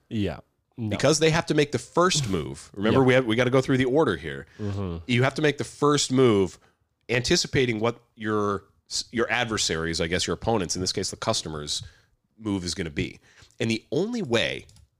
Yeah. No. because they have to make the first move. Remember yeah. we have, we got to go through the order here. Mm-hmm. You have to make the first move anticipating what your your adversaries, I guess your opponents in this case the customers move is going to be. And the only way